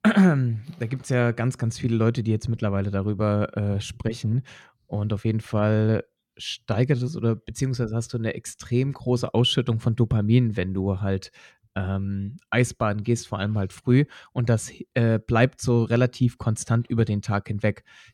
Da gibt es ja ganz, ganz viele Leute, die jetzt mittlerweile darüber äh, sprechen. Und auf jeden Fall steigert es oder beziehungsweise hast du eine extrem große Ausschüttung von Dopamin, wenn du halt ähm, Eisbaden gehst, vor allem halt früh. Und das äh, bleibt so relativ konstant über den Tag hinweg.